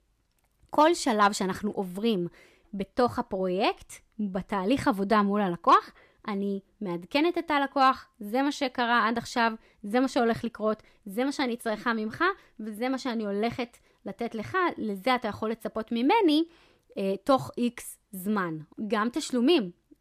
כל שלב שאנחנו עוברים בתוך הפרויקט, בתהליך עבודה מול הלקוח, אני מעדכנת את הלקוח, זה מה שקרה עד עכשיו, זה מה שהולך לקרות, זה מה שאני צריכה ממך, וזה מה שאני הולכת לתת לך, לזה אתה יכול לצפות ממני תוך איקס זמן. גם תשלומים.